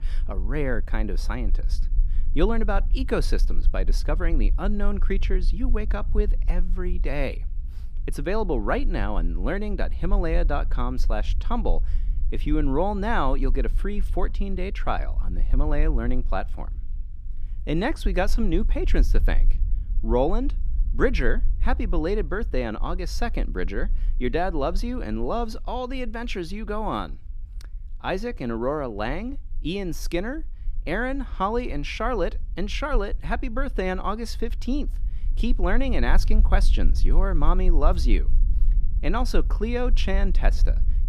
a rare kind of scientist. You'll learn about ecosystems by discovering the unknown creatures you wake up with every day. It's available right now on learning.himalaya.com/tumble. If you enroll now, you'll get a free 14 day trial on the Himalaya Learning Platform. And next, we got some new patrons to thank Roland, Bridger, happy belated birthday on August 2nd, Bridger. Your dad loves you and loves all the adventures you go on. Isaac and Aurora Lang, Ian Skinner, Aaron, Holly, and Charlotte. And Charlotte, happy birthday on August 15th. Keep learning and asking questions. Your mommy loves you and also cleo chan testa